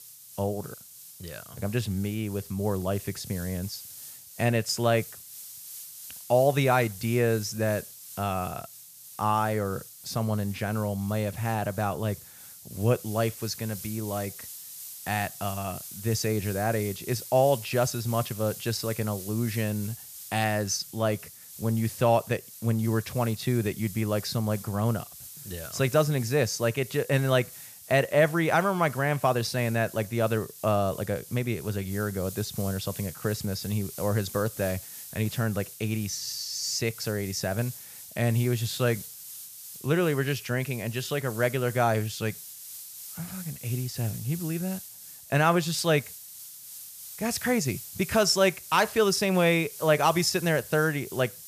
older. Yeah. Like I'm just me with more life experience. And it's like all the ideas that uh, I or someone in general may have had about like, what life was going to be like at uh, this age or that age is all just as much of a, just like an illusion as like when you thought that when you were 22, that you'd be like some like grown up. Yeah. So it's like, doesn't exist. Like, it just, and like at every, I remember my grandfather saying that like the other, uh, like a, maybe it was a year ago at this point or something at Christmas and he, or his birthday and he turned like 86 or 87. And he was just like, literally, we're just drinking and just like a regular guy who's like, I'm fucking eighty-seven. Can you believe that? And I was just like, that's crazy. Because like I feel the same way. Like I'll be sitting there at thirty. Like